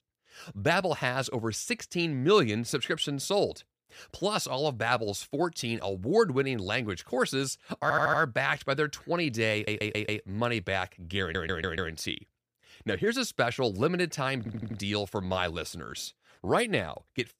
Babel has over 16 million subscriptions sold, plus, all of Babel's 14 award winning language courses are backed by their 20 day money back guarantee. Now here's a special limited time deal for my listeners. Right now, get